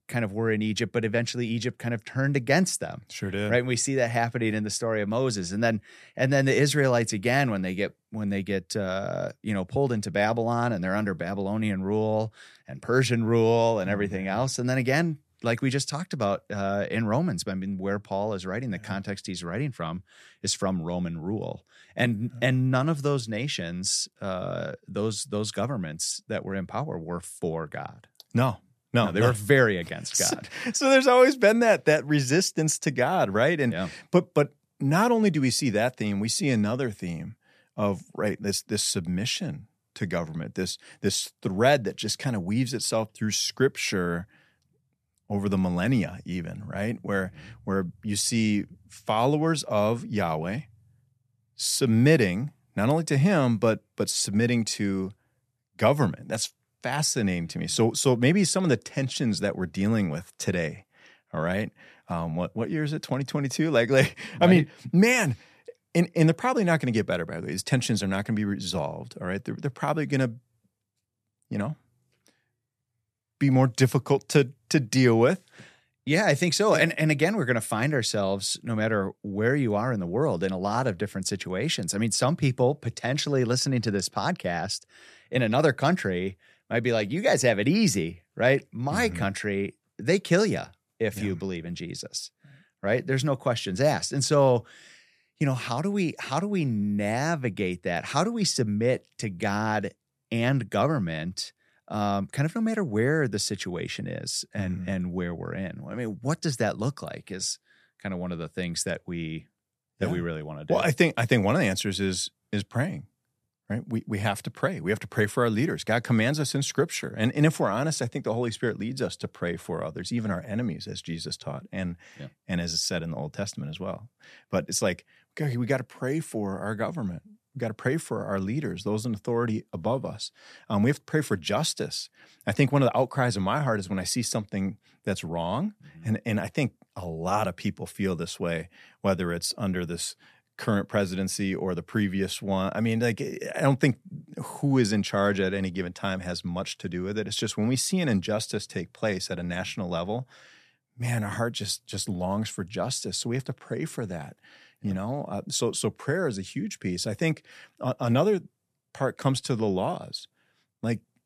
kind of were in egypt but eventually egypt kind of turned against them sure did right and we see that happening in the story of moses and then and then the israelites again when they get when they get uh, you know pulled into babylon and they're under babylonian rule and persian rule and everything else and then again like we just talked about uh, in romans i mean where paul is writing the context he's writing from is from roman rule and, and none of those nations, uh, those those governments that were in power were for God. No, no, no they no. were very against God. so, so there's always been that that resistance to God, right? And yeah. but but not only do we see that theme, we see another theme of right this this submission to government, this this thread that just kind of weaves itself through scripture over the millennia, even, right? where where you see followers of Yahweh. Submitting not only to him, but but submitting to government. That's fascinating to me. So so maybe some of the tensions that we're dealing with today, all right. Um, what what year is it? 2022? Like like right. I mean, man, and, and they're probably not gonna get better by the way, these tensions are not gonna be resolved, all right? They're they're probably gonna, you know, be more difficult to to deal with. Yeah, I think so. And and again, we're gonna find ourselves, no matter where you are in the world, in a lot of different situations. I mean, some people potentially listening to this podcast in another country might be like, You guys have it easy, right? My mm-hmm. country, they kill you if yeah. you believe in Jesus. Right. There's no questions asked. And so, you know, how do we how do we navigate that? How do we submit to God and government? Um, kind of no matter where the situation is and mm-hmm. and where we're in I mean what does that look like is kind of one of the things that we yeah. that we really want to do Well I think I think one of the answers is is praying right we, we have to pray we have to pray for our leaders. God commands us in scripture and, and if we're honest, I think the Holy Spirit leads us to pray for others, even our enemies as Jesus taught and yeah. and as is said in the Old Testament as well. but it's like okay we got to pray for our government. We have got to pray for our leaders, those in authority above us. Um, we have to pray for justice. I think one of the outcries of my heart is when I see something that's wrong, mm-hmm. and and I think a lot of people feel this way, whether it's under this current presidency or the previous one. I mean, like I don't think who is in charge at any given time has much to do with it. It's just when we see an injustice take place at a national level, man, our heart just just longs for justice. So we have to pray for that. You know, uh, so so prayer is a huge piece. I think a- another part comes to the laws, like